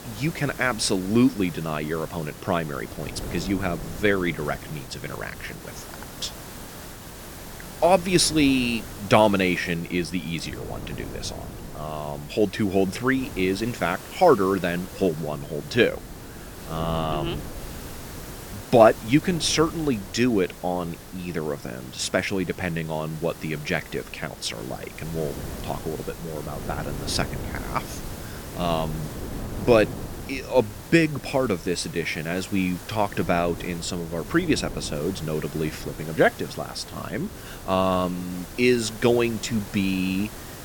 you can absolutely deny your opponent primary points because you have very direct means of interaction with that Obviously, domination is the easier one to do this on. Um, hold two, hold three is, in fact, harder than hold one, hold two. Um, mm-hmm. But you can certainly do it on either of them, especially depending on what the objective counts are like. And we'll talk a little bit more about that in the second half. Um, but a big part of this edition as we've talked about in some of our previous episodes notably flipping objectives last time um, is going to be